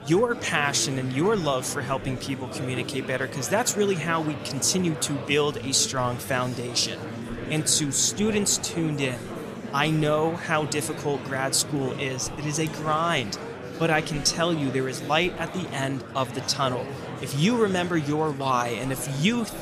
your passion and your love for helping people communicate better, because that's really how we continue to build a strong foundation. And to students tuned in, I know how difficult grad school is. It is a grind, but I can tell you there is light at the end of the tunnel. If you remember your why, and if you